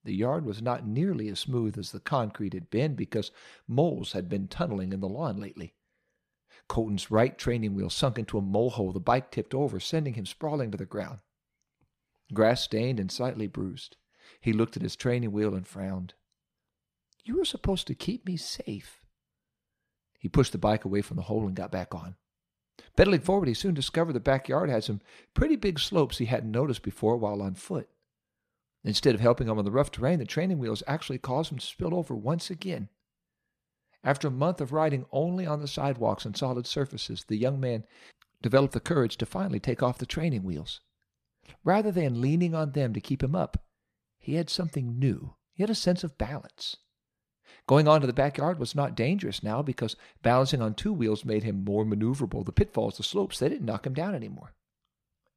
The yard was not nearly as smooth as the concrete had been because moles had been tunneling in the lawn lately. Colton's right training wheel sunk into a mole hole the bike tipped over, sending him sprawling to the ground grass stained and slightly bruised. He looked at his training wheel and frowned. You were supposed to keep me safe. He pushed the bike away from the hole and got back on. Pedaling forward, he soon discovered the backyard had some pretty big slopes he hadn't noticed before while on foot. Instead of helping him on the rough terrain, the training wheels actually caused him to spill over once again. After a month of riding only on the sidewalks and solid surfaces, the young man developed the courage to finally take off the training wheels. Rather than leaning on them to keep him up, he had something new. He had a sense of balance. Going on to the backyard was not dangerous now because balancing on two wheels made him more maneuverable. The pitfalls, the slopes, they didn't knock him down anymore.